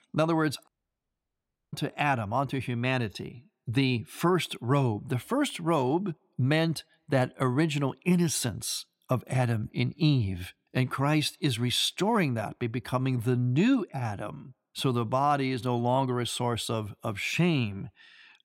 In other words, onto Adam, onto humanity, the first robe. The first robe meant that original innocence of Adam and Eve. And Christ is restoring that by becoming the new Adam. So the body is no longer a source of, of shame.